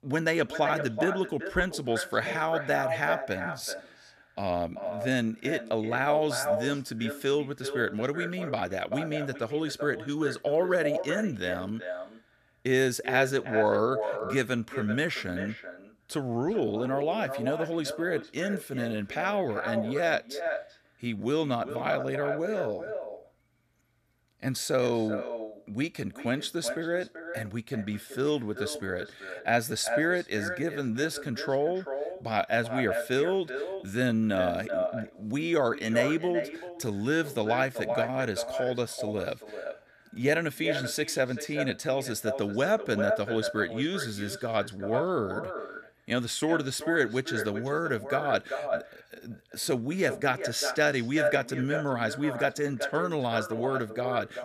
when they apply the biblical principles for how that happens. Um, then it allows them to be filled with the Spirit. And what do we mean by that? We mean that the Holy Spirit, who is already in them, is, as it were, given permission to rule in our life. You know, the Holy Spirit, infinite in power, and yet he will not violate our will. And so we can quench the Spirit. And we can be filled with the Spirit, as the Spirit is given this control. as we are filled, then uh, we are enabled to live the life that God has called us to live. Yet in Ephesians six seventeen, it tells us that the weapon that the Holy Spirit uses is God's word you know the sword of the spirit which is the word of god so we have got to study we have got to memorize we have got to internalize the word of god